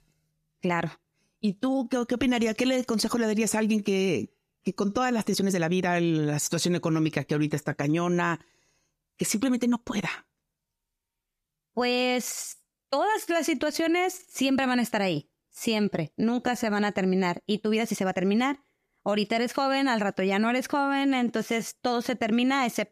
Claro. ¿Y tú qué, qué opinaría? ¿Qué le, consejo le darías a alguien que... Y con todas las tensiones de la vida, la situación económica que ahorita está cañona, que simplemente no pueda. Pues todas las situaciones siempre van a estar ahí, siempre, nunca se van a terminar. Y tu vida sí se va a terminar. Ahorita eres joven, al rato ya no eres joven, entonces todo se termina